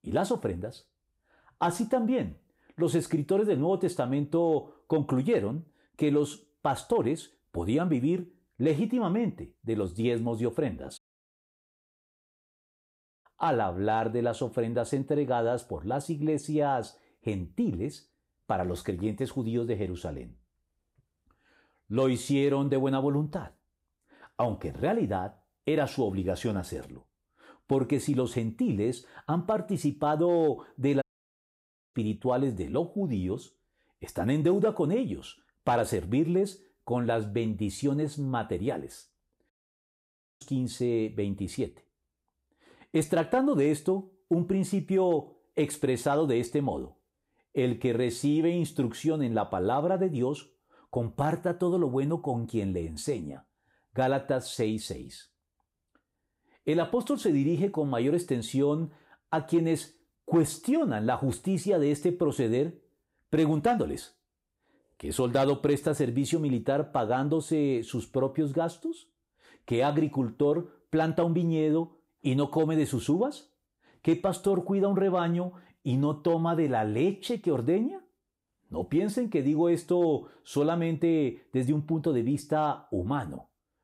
y las ofrendas. Así también, los escritores del Nuevo Testamento concluyeron que los pastores podían vivir legítimamente de los diezmos y ofrendas, al hablar de las ofrendas entregadas por las iglesias gentiles para los creyentes judíos de Jerusalén. Lo hicieron de buena voluntad, aunque en realidad, Era su obligación hacerlo. Porque si los gentiles han participado de las espirituales de los judíos, están en deuda con ellos para servirles con las bendiciones materiales. 15, 27 Extractando de esto, un principio expresado de este modo: el que recibe instrucción en la palabra de Dios, comparta todo lo bueno con quien le enseña. Gálatas 6.6 el apóstol se dirige con mayor extensión a quienes cuestionan la justicia de este proceder preguntándoles, ¿qué soldado presta servicio militar pagándose sus propios gastos? ¿Qué agricultor planta un viñedo y no come de sus uvas? ¿Qué pastor cuida un rebaño y no toma de la leche que ordeña? No piensen que digo esto solamente desde un punto de vista humano.